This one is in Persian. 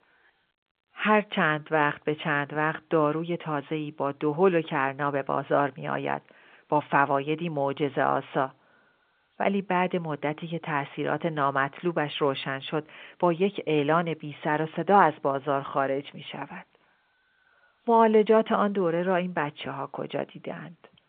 هر چند وقت به چند وقت داروی ای با دوهول و کرنا به بازار میآید با فوایدی معجزه آسا ولی بعد مدتی که تأثیرات نامطلوبش روشن شد با یک اعلان بیسر و صدا از بازار خارج می شود. معالجات آن دوره را این بچه ها کجا دیدند؟